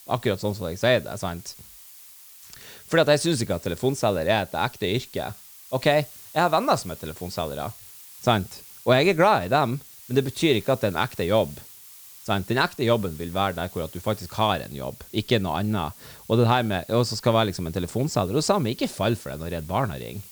akkurat sånn som jeg sier det, sant? Fordi at jeg syns ikke at telefonselger er et ekte yrke. OK? Jeg har venner som er telefonselgere. Og jeg er glad i dem, men det betyr ikke at det er en ekte jobb. sant? Den ekte jobben vil være der hvor at du faktisk har en jobb, ikke noe annet. Og det her med, og så skal være liksom en telefonselger. Og samme, ikke fall for det når det er barna ring.